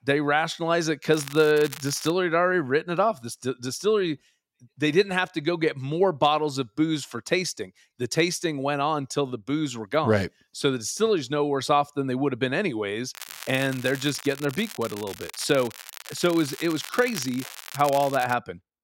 they rationalize it because the distillery had already written it off. The st- distillery, they didn't have to go get more bottles of booze for tasting. The tasting went on until the booze were gone. Right. So the distillery's no worse off than they would have been anyways, and they're just getting their beak wet a little bit. So, so it was it was crazy how all that happened.